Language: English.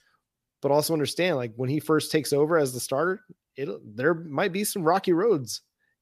but also understand, like, when he first takes over as the starter, it'll, there might be some rocky roads.